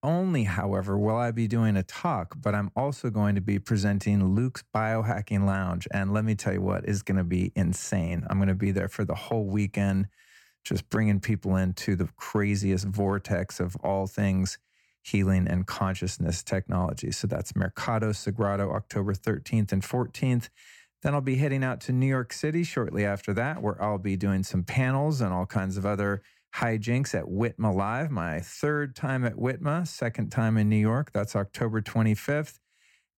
only however will i be doing a talk but i'm also going to be presenting luke's biohacking lounge and let me tell you what is going to be insane i'm going to be there for the whole weekend just bringing people into the craziest vortex of all things healing and consciousness technology so that's mercado sagrado october 13th and 14th then i'll be heading out to new york city shortly after that where i'll be doing some panels and all kinds of other Hi jinks at Witma Live, my third time at Witma, second time in New York. That's October 25th,